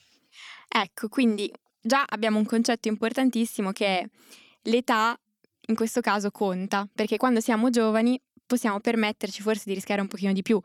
Ecco, quindi già abbiamo un concetto importantissimo che. L'età in questo caso conta perché quando siamo giovani possiamo permetterci forse di rischiare un pochino di più,